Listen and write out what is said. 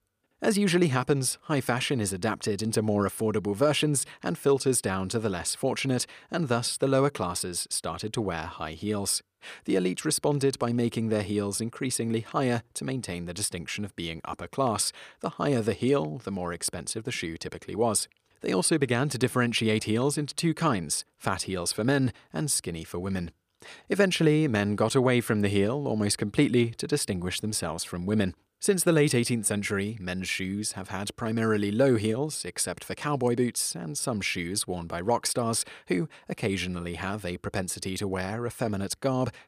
As usually happens, high fashion is adapted into more affordable versions and filters down to the less fortunate, and thus the lower classes started to wear high heels. The elite responded by making their heels increasingly higher to maintain the distinction of being upper class. The higher the heel, the more expensive the shoe typically was. They also began to differentiate heels into two kinds fat heels for men and skinny for women. Eventually, men got away from the heel almost completely to distinguish themselves from women. Since the late 18th century, men's shoes have had primarily low heels, except for cowboy boots and some shoes worn by rock stars, who occasionally have a propensity to wear effeminate garb